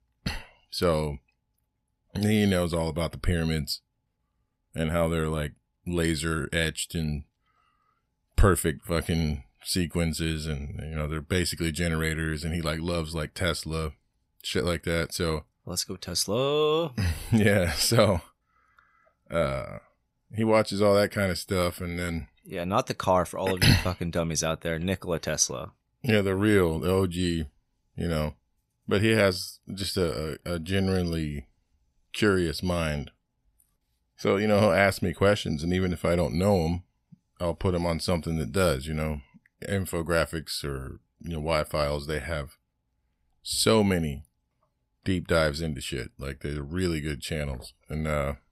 So he knows all about the pyramids. And how they're like laser etched and perfect fucking sequences and you know, they're basically generators and he like loves like Tesla shit like that. So let's go Tesla. Yeah, so uh he watches all that kind of stuff and then Yeah, not the car for all of you fucking dummies out there, Nikola Tesla. Yeah, the real, the OG, you know. But he has just a, a genuinely curious mind. So you know he'll ask me questions, and even if I don't know them, I'll put him on something that does you know infographics or you know wi files they have so many deep dives into shit, like they're really good channels, and uh,